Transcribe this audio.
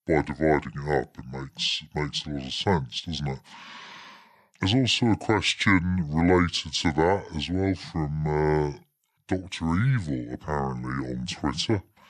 by dividing it up, it makes makes a lot of sense, doesn't it? There's also a question related to that as well from. Uh, Dr. Evil, apparently, on Twitter